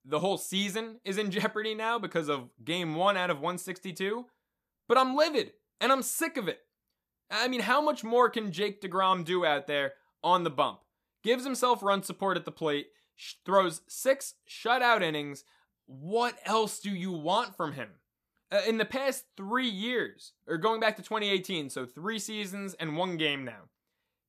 the whole season is in jeopardy now because of game one out of 162, but I'm livid and I'm sick of it. I mean, how much more can Jake DeGrom do out there on the bump? Gives himself run support at the plate, sh- throws six shutout innings. What else do you want from him? Uh, in the past 3 years, or going back to 2018, so 3 seasons and 1 game now.